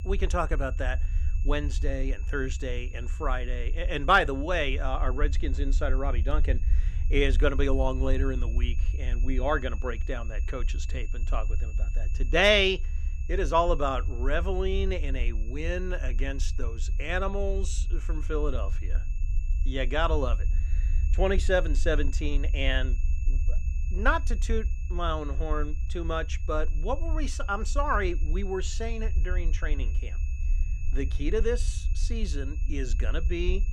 We can talk about that Wednesday and Thursday and Friday. And by the way, uh, our Redskins insider Robbie Duncan is going to be along later in the week and we are going to break down that coach's tape and talk with him about that. Today It is all about reveling in a win against those animals from Philadelphia. You gotta love it, 27-17, and not to toot my own horn too much, but what were we? I'm sorry, we were saying it during training camp. The key to this season is gonna be